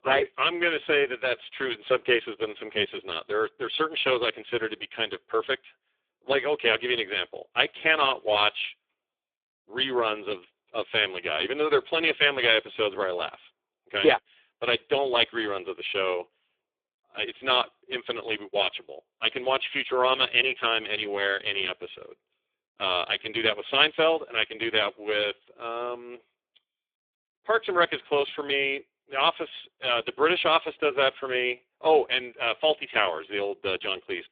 I mean, I'm going to say that that's true in some cases, but in some cases not. There are there are certain shows I consider to be kind of perfect. Like, okay, I'll give you an example. I cannot watch reruns of of Family Guy, even though there are plenty of Family Guy episodes where I laugh. Okay. Yeah. But I don't like reruns of the show. It's not infinitely watchable. I can watch Futurama anytime, anywhere, any episode. Uh, I can do that with Seinfeld, and I can do that with. Um, Parks and Rec is close for me. The office, uh the British Office, does that for me. Oh, and uh, Faulty Towers, the old uh, John Cleese